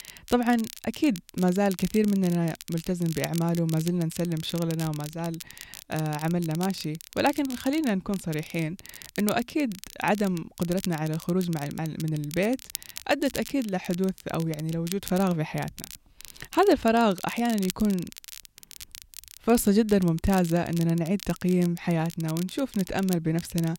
طبعا اكيد ما زال كثير مننا ملتزم باعماله وما زلنا نسلم شغلنا وما زال عملنا ماشي ولكن خلينا نكون صريحين انه اكيد عدم قدرتنا على الخروج من البيت أدت اكيد لحدوث او يعني لوجود فراغ في حياتنا هذا الفراغ احيانا يكون فرصة جدًا ممتازة إننا نعيد تقييم حياتنا ونشوف نتأمل بنفسنا